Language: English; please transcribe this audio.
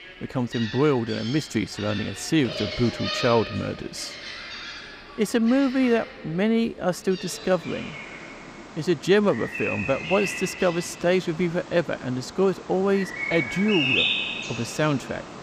becomes embroiled in a mystery surrounding a series of brutal child murders. It's a movie that many are still discovering. It's a gem of a film that once discovered stays with you forever, and the score is always a duel of a soundtrack